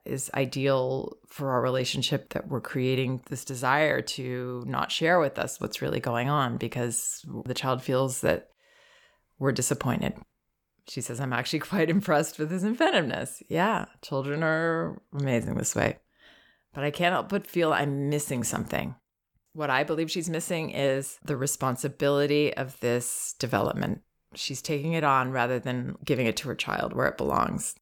is ideal for our relationship that we're creating this desire to not share with us what's really going on because the child feels that we're disappointed. She says, I'm actually quite impressed with his inventiveness. Yeah, children are amazing this way. But I can't help but feel I'm missing something. What I believe she's missing is the responsibility of this development. She's taking it on rather than giving it to her child where it belongs.